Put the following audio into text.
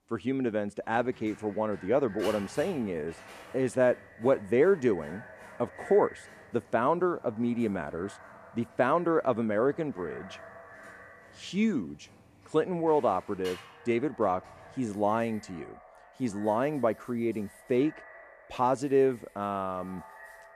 for human events to advocate for one or the other. But what I'm saying is, is that what they're doing, of course, the founder of Media Matters, the founder of American Bridge, huge. Clinton World operative David Brock, he's lying to you. He's lying by creating fake, positive, um,